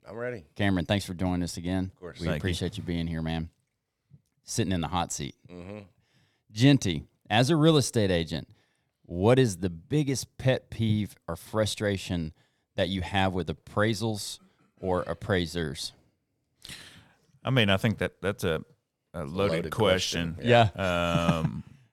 I'm ready. Cameron, thanks for joining us again. Of course, we thank appreciate you. you being here, man. Sitting in the hot seat. Mm-hmm. Genty, as a real estate agent, what is the biggest pet peeve or frustration that you have with appraisals or appraisers? I mean, I think that that's a, a, that's loaded, a loaded question. question. Yeah. yeah. Um,